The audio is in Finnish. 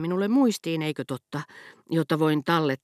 minulle muistiin, eikö totta, jotta voin